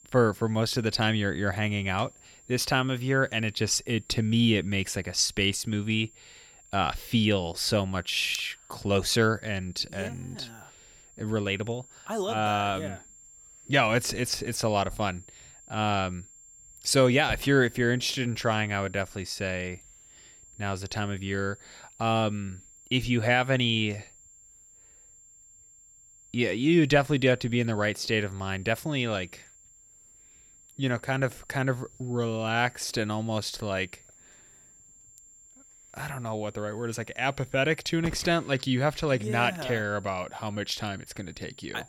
for for most of the time you're you're hanging out this time of year and it just it, to me it makes like a space movie uh feel so much closer and yeah. and relatable I love um, that yeah yo, it's it's it's a lot of fun um so yeah if you're if you're interested in trying i would definitely say now's the time of year um if you have any yeah you definitely do have to be in the right state of mind definitely like you know kind of kind of relaxed and almost like i don't know what the right word is like apathetic to an extent like you have to like yeah. not care about how much time it's going to take you I,